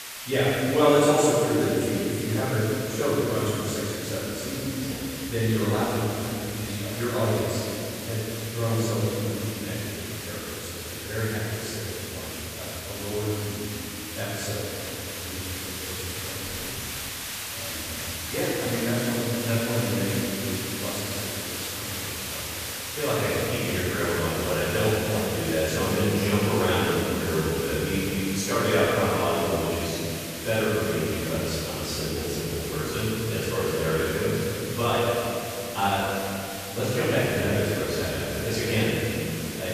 Yeah. Well, it's also true that if you if you have a, a show that runs for six or seven seasons, yeah. then you're allowed to do that because you, right. your audience. Has grown so intimately connected with the characters that they're very happy to sit and watch a, a lower key episode that, that deals with those personal things. Um, and uh, yeah, I mean that's one of that's one of the many big pluses of this current wave of television. I feel like I could keep you here forever, Michael, but I don't want to do that. So I'm going to jump around in your career a little bit. We we started out chronological, which is better for me because I'm a simple, simple person as far as narrative goes. But uh, Let's jump back to Heather's for a second yeah. because, again, a,